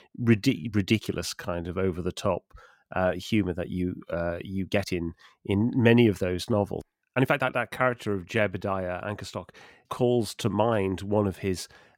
ridi- ridiculous kind of over the top uh, humor that you uh, you get in in many of those novels and in fact, that, that character of jebediah ankerstock calls to mind one of his